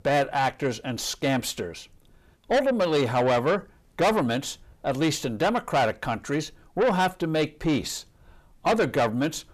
bad actors and scamsters. Ultimately, however, governments, at least in democratic countries, we'll have to make peace other governments